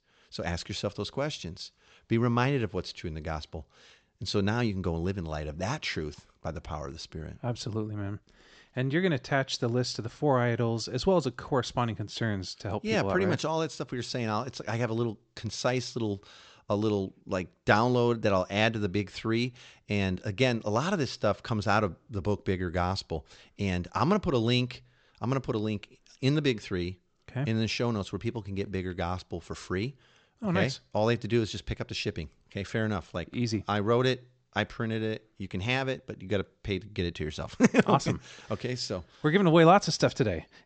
So ask yourself those questions. Be reminded of what's true in the gospel. And so now you can go and live in light of that truth by the power of the Spirit. Absolutely, man. And you're going to attach the list of the four idols as well as the corresponding concerns to help. Yeah, people pretty out, much right? all that stuff we were saying. I'll. It's. Like I have a little concise little, a little like download that I'll add to the big three. And again, a lot of this stuff comes out of the book Bigger Gospel. And I'm going to put a link. I'm going to put a link in the big three, okay. in the show notes, where people can get Bigger Gospel for free. Oh, okay? Nice. All they have to do is just pick up the shipping. Okay, fair enough. Like, easy. I wrote it. I printed it. You can have it, but you got to pay to get it to yourself. okay. Awesome. Okay, so. We're giving away lots of stuff today. If